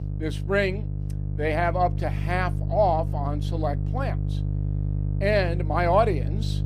this spring they have up to half off on select plants and my audience